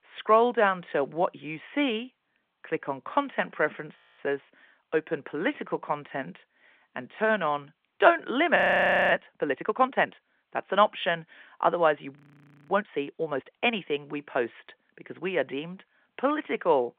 scroll down to what you see. Click on content preferences, open political content, and turn on don't limit political content. That's an option. Otherwise, you won't see almost anything we post because we are deemed political.